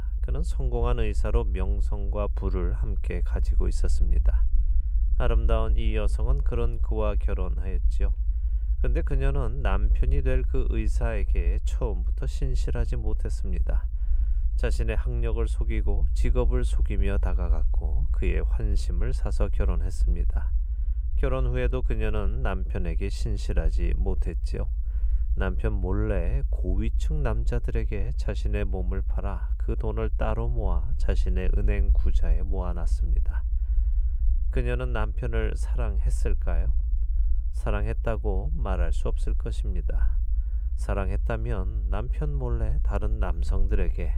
그는 성공한 의사로 명성과 부를 함께 가지고 있었습니다. 아름다운 이 여성은 그런 그와 결혼하였지요. 근데 그녀는 남편이 될그 의사에게 처음부터 신실하지 못했습니다. 자신의 학력을 속이고 직업을 속이며 다가갔고 그의 환심을 사서 결혼했습니다. 결혼 후에도 그녀는 남편에게 신실하지 못했지요. 남편 몰래 고위층 남자들에게 자신의 몸을 팔아 그 돈을 따로 모아 자신의 은행 구좌에 모아놨습니다. 그녀는 남편을 사랑했을까요? 사랑했다고 말할 수 없을 것입니다. 사랑했다면 남편 몰래 다른 남성들에게